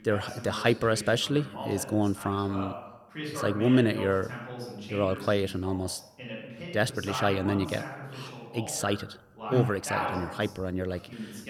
The, the hyper especially is going from, it's like one minute you're, you're all quiet and almost like desperately shy, and then you get excited, mm-hmm. overexcited, and you're hyper, and you're like,